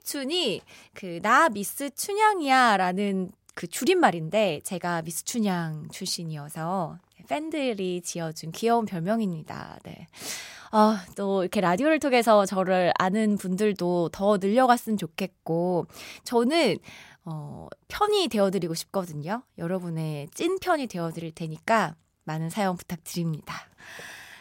그나 미스 춘향이야라는 그 줄임말인데 제가 미스 춘향 출신이어서 팬들이 지어준 귀여운 별명입니다 네. 아, 어, 또, 이렇게 라디오를 통해서 저를 아는 분들도 더 늘려갔으면 좋겠고, 저는, 어, 편이 되어드리고 싶거든요. 여러분의 찐 편이 되어드릴 테니까 많은 사용 부탁드립니다.